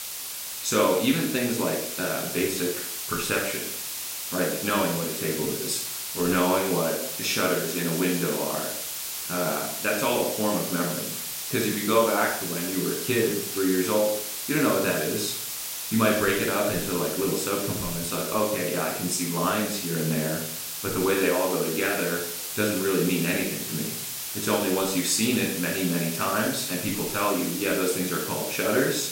So, even things like uh, basic perception, right, like knowing what a table is or knowing what shutters in a window are, uh, that's all a form of memory. Because if you go back to when you were a kid, three years old, you don't know what that is. You might break it up into like little subcomponents, like okay, yeah, I can see lines here and there, but the way they all go together doesn't really mean anything to me. It's only once you've seen it many, many times, and people tell you, yeah, those things are called shutters,